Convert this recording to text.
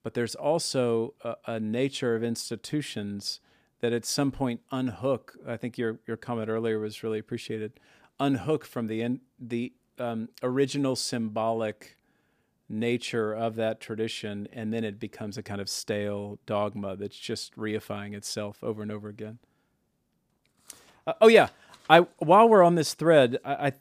but there's also a, a nature of institutions that at some point unhook. I think your, your comment earlier was really appreciated. Unhook from the in, the um, original symbolic nature of that tradition, and then it becomes a kind of stale dogma that's just reifying itself over and over again. Uh, oh yeah, I. While we're on this thread, I, I